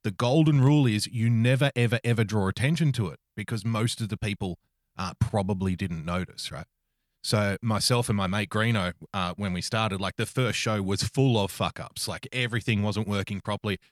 the golden rule is you never, ever, ever draw attention to it because most of the people uh, probably didn't notice, right? So, myself and my mate Greeno, uh, when we started, like the first show was full of fuck ups, like everything wasn't working properly.